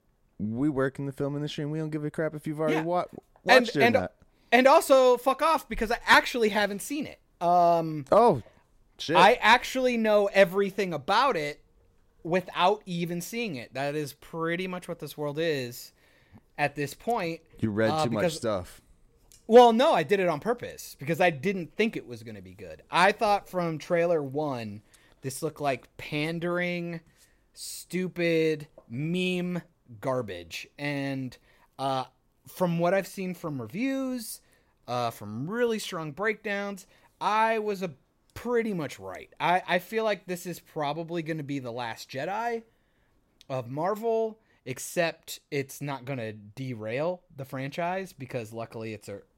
we work in the film industry and we don't give a crap if you've already yeah. wa- watched and, it or and, not. And also, fuck off because I actually haven't seen it. Um, oh shit! I actually know everything about it without even seeing it. That is pretty much what this world is at this point. You read too uh, much stuff. Well, no, I did it on purpose because I didn't think it was going to be good. I thought from trailer one, this looked like pandering, stupid, meme garbage. And uh, from what I've seen from reviews, uh, from really strong breakdowns, I was a pretty much right. I, I feel like this is probably going to be the last Jedi of Marvel. Except it's not gonna derail the franchise because luckily it's her